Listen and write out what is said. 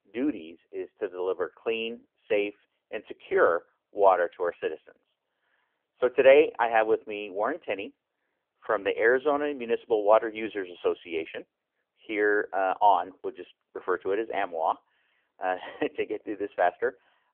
duties is to deliver clean, safe, and secure water to our citizens. So, today I have with me Warren Tenney. From the Arizona Municipal Water Users Association, here uh, on we'll just refer to it as AMWA uh, to get through this faster. Uh,